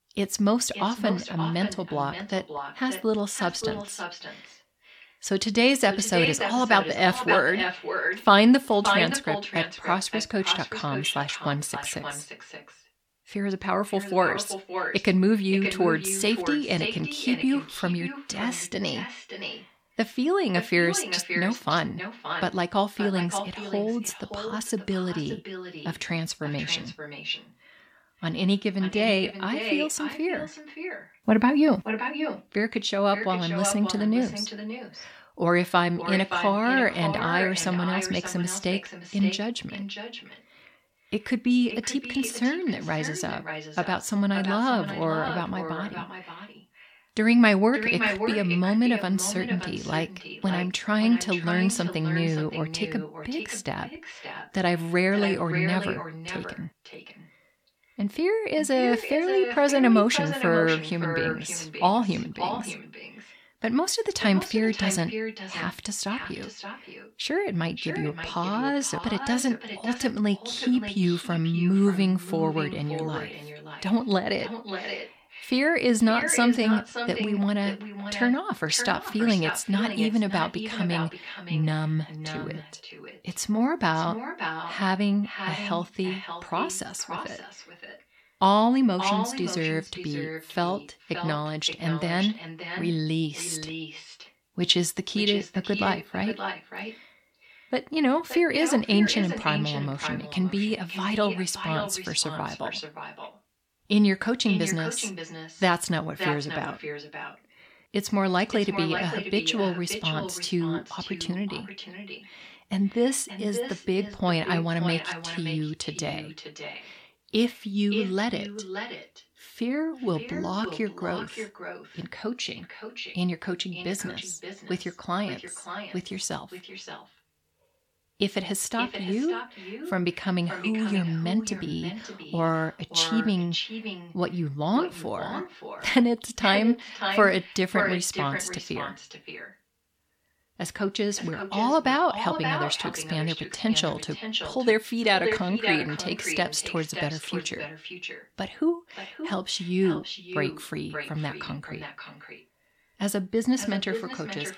it's most often a mental block that has little substance so today's episode is all about the f word find the full transcript at prosperouscoach.com/166 fear is a powerful force it can move you towards safety and it can keep you from your destiny. The feeling of fear is just no fun, but like all feelings, it holds the possibility of transformation. On any given day, I feel some fear. What about you? Fear could show up while I'm listening to the news, or if I'm in a car and I or someone else makes a mistake in judgment. It could be a deep concern that rises up. About someone I love or about my body. During my work, it could be a moment of uncertainty, like when I'm trying to learn something new or take a big step that I've rarely or never taken. And fear is a fairly present emotion for human beings, all human beings. But most of the time, fear doesn't have to stop you. Sure, it might give you a pause, but it doesn't ultimately keep you from moving forward in your life. Don't let it. Fear is not something that we want to turn off or stop feeling. It's not even about becoming numb to it. It's more about having a healthy process with it. All emotions deserve to be felt, acknowledged, and then released, which is the key to a good life, right? But you know, fear is an ancient and primal emotion, it can be a vital response for survival. In your coaching business, that's not what fear is about. It's more likely to be a habitual response to opportunity. And this is the big point I want to make to you today. If you let it, fear will block your growth in coaching, in your coaching business, with your clients, with yourself. If it has stopped you from becoming who you're meant to be or achieving what you long for, then it's time for a different response to fear. As coaches, we're all about helping others to expand their potential, to pull their feet out of concrete and take steps towards a better future. But who helps you break free from that concrete? As a business mentor for coaches,